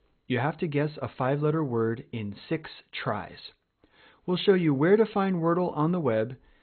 you have to guess a five-letter word in six tries. We'll show you where to find Wordle on the web,